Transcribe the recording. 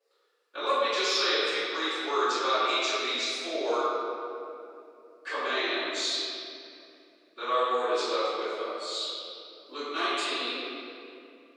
And let me just say a few brief words about each of these four commands that our Lord has left with us. Luke 19,